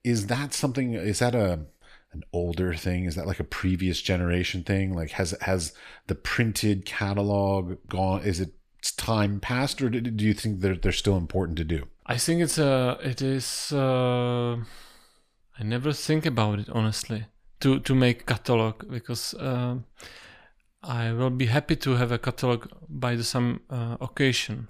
is that something is that a an older thing is that like a previous generation thing like has has the printed catalog gone is it time passed or do you think that they're, they're still important to do i think it's a it is a, i never think about it honestly to to make catalog because uh, i will be happy to have a catalog by the, some uh, occasion